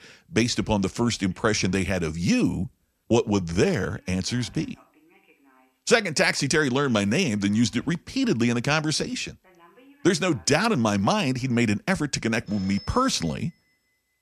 based upon the first impression they had of you, what would their answers be? Second, Taxi Terry learned my name, then used it repeatedly in a conversation. There's no doubt in my mind he'd made an effort to connect with me personally,